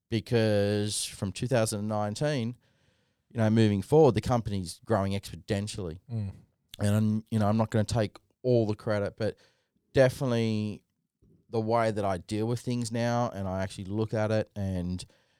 Because from 2019, you know, moving forward, the company's growing exponentially. Mm. And, I'm, you know, I'm not going to take all the credit, but definitely the way that I deal with things now and I actually look at it and,